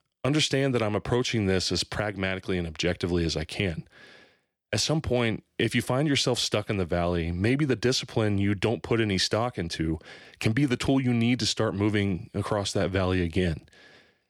Understand that I'm approaching this as pragmatically and objectively as I can. At some point, if you find yourself stuck in the valley, maybe the discipline you don't put any stock into can be the tool you need to start moving across that valley again.